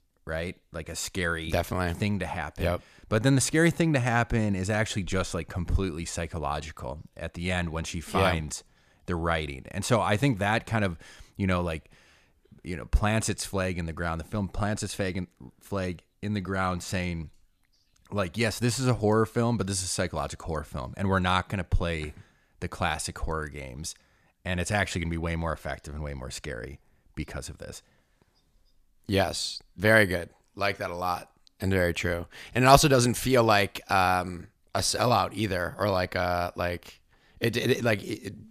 right? Like a scary definitely thing to happen. Yep. But then the scary thing to happen is actually just like completely psychological. At the end, when she finds yeah. the writing, and so I think that kind of you know like you know plants its flag in the ground. The film plants its flag and flag. In the ground, saying, "Like, yes, this is a horror film, but this is a psychological horror film, and we're not going to play the classic horror games. And it's actually going to be way more effective and way more scary because of this." Yes, very good. Like that a lot, and very true. And it also doesn't feel like um, a sellout either, or like a like it, it like it,